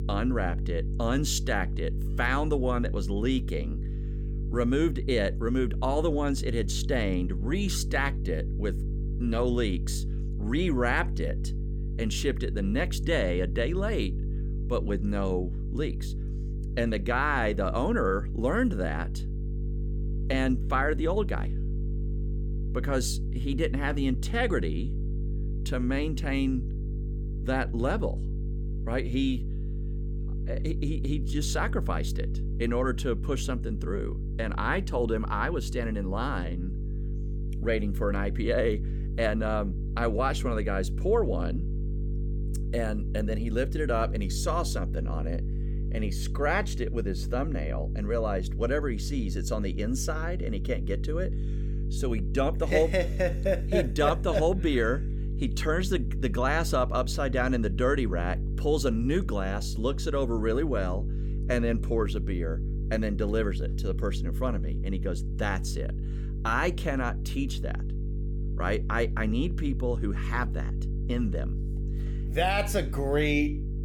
unwrapped it, unstacked it, found the one that was leaking. Removed it, removed all the ones it had stained, restacked it with no leaks, rewrapped it, and shipped it the next day, a day late, but with no leaks. And the guy, the owner, learned that and fired the old guy because he didn't have the integrity to maintain that level, right? He he, he just sacrificed it in order to push something through, and I told him I was standing in line, waiting for an IPA, and um, I watched one of the guys pour one, and and then he lifted it up and he saw something on it, and he scratched it with his thumbnail and realized whatever he sees it's on the inside and he can't get to it, so he dumped the whole he dumped the whole beer he turns the, the glass up upside down in the dirty rack pulls a new glass looks it over really well and then pours a beer and then delivers it to the person in front of me and he goes that's it i cannot teach that right i, I need people who have that in them that's a great